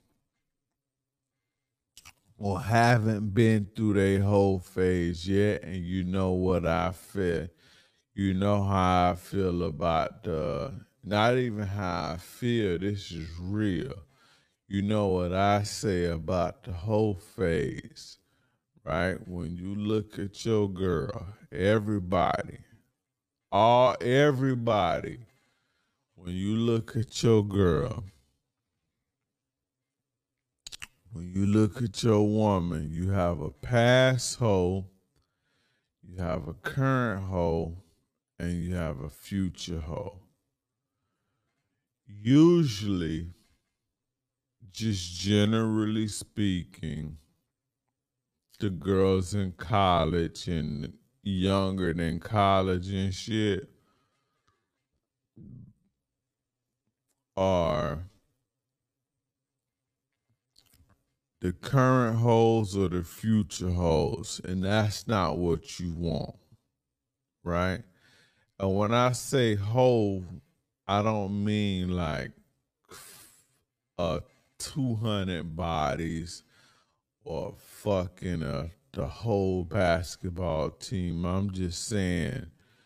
or haven't been through their whole phase yet, and you know what I feel. You know how I feel about the not even how I feel. This is real. You know what I say about the whole phase, right? When you look at your girl, everybody, all everybody, when you look at your girl, when you look at your woman, you have a past hoe, you have a current hoe, and you have a future hoe. Usually, just generally speaking, the girls in college and younger than college and shit are the current holes or the future holes and that's not what you want right and when i say hole i don't mean like a 200 bodies or fucking a, the whole basketball team i'm just saying